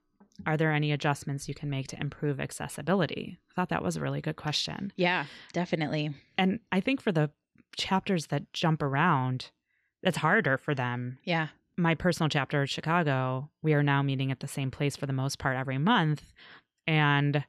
Are there any adjustments you can make to improve accessibility? I thought that was a really good question. Yeah, definitely. And I think for the chapters that jump around, it's harder for them. Yeah. My personal chapter, in Chicago, we are now meeting at the same place for the most part every month. And